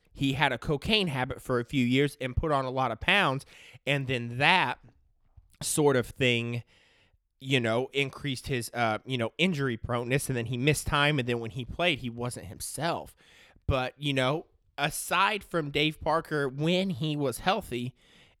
he had a cocaine habit for a few years and put on a lot of pounds and then that sort of thing you know increased his uh you know injury proneness and then he missed time and then when he played he wasn't himself but you know aside from Dave Parker when he was healthy